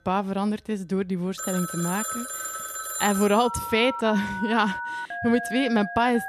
pa veranderd is door die voorstelling te maken. En vooral het feit dat, ja, je moet weten, mijn pa is